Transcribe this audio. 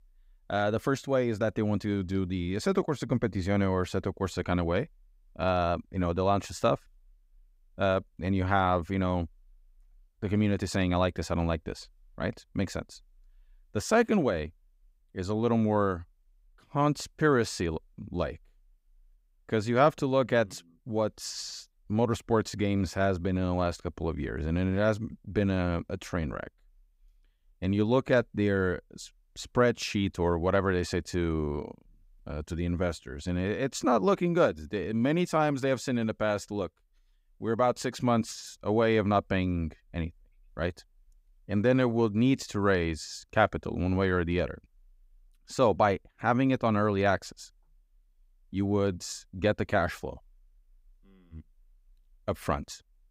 uh, the first way is that they want to do the seto the competizione or seto the kind of way uh, you know the launch of stuff uh, and you have you know the community saying i like this i don't like this right makes sense the second way is a little more conspiracy like because you have to look at what motorsports games has been in the last couple of years and it has been a, a train wreck and you look at their Spreadsheet or whatever they say to uh, to the investors, and it's not looking good. Many times they have seen in the past, look, we're about six months away of not paying anything, right? And then it will need to raise capital one way or the other. So by having it on early access, you would get the cash flow up front.